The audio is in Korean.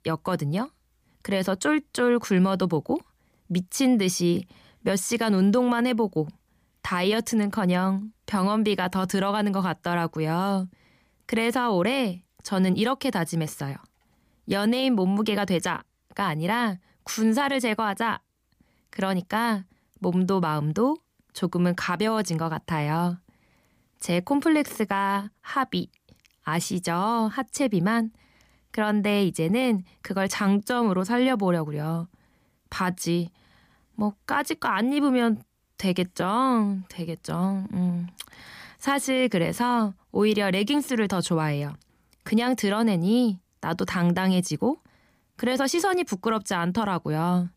였거든요. 그래서 쫄쫄 굶어도 보고 미친 듯이 몇 시간 운동만 해보고 다이어트는커녕 병원비가 더 들어가는 것 같더라고요. 그래서 올해 저는 이렇게 다짐했어요. 연예인 몸무게가 되자가 아니라 군살을 제거하자. 그러니까 몸도 마음도 조금은 가벼워진 것 같아요. 제 콤플렉스가 하비 아시죠? 하체 비만. 그런데 이제는 그걸 장점으로 살려보려고요. 바지. 뭐 까짓 거안 입으면 되겠죠. 되겠죠. 음. 사실 그래서 오히려 레깅스를 더 좋아해요. 그냥 드러내니 나도 당당해지고 그래서 시선이 부끄럽지 않더라고요.